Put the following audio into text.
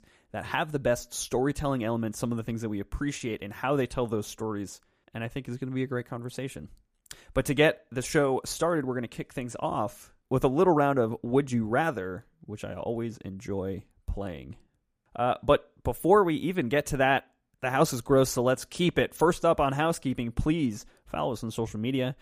that have the best storytelling elements, some of the things that we appreciate and how they tell those stories. And I think it's going to be a great conversation. But to get the show started, we're going to kick things off. With a little round of Would You Rather, which I always enjoy playing. Uh, but before we even get to that, the house is gross, so let's keep it. First up on housekeeping, please follow us on social media.